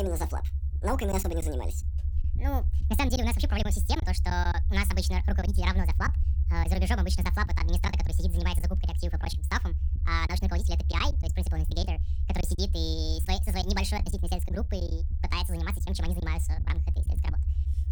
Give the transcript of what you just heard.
именно за флап. Наукой мы особо не занимались. Ну, на самом деле у нас вообще проблема в системе, то, что у нас обычно руководитель равно за флап. Э, за рубежом обычно за это администратор, который сидит, занимается закупкой реактивов и прочим стафом. А научный руководитель это PI, то есть Principal Investigator, который сидит и своей, со своей небольшой относительной исследовательской группой пытается заниматься тем, чем они занимаются в рамках этой исследовательской работы.